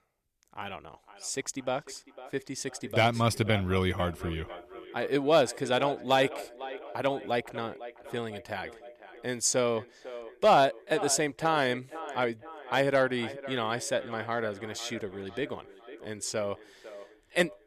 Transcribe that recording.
I don't know, 60 bucks, 50, 60 bucks. That must've been really hard for you. I, it was. Cause I don't like, I don't like not feeling a tag. And so, but at the same time, I, I had already, you know, I set in my heart, I was going to shoot a really big one. And so, and,